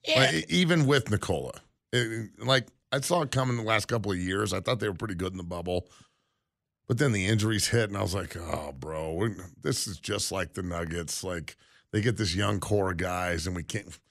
yeah. Like, even with Nicola, it, like I saw it coming the last couple of years, I thought they were pretty good in the bubble, but then the injuries hit, and I was like, Oh, bro, we're, this is just like the Nuggets. Like, they get this young core guys, and we can't,